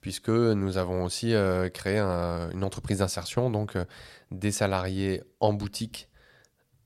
puisque nous avons aussi euh, créé un, une entreprise d'insertion, donc euh, des salariés en boutique